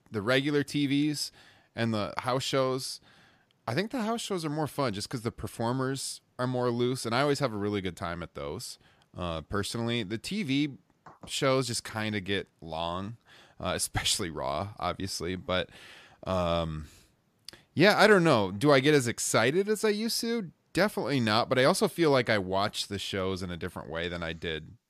the regular TVs and the house shows, I think the house shows are more fun just because the performers are more loose, and I always have a really good time at those. Uh, personally, the TV shows just kind of get long, uh, especially Raw, obviously. But, um, yeah, I don't know. Do I get as excited as I used to? Definitely not. But I also feel like I watch the shows in a different way than I did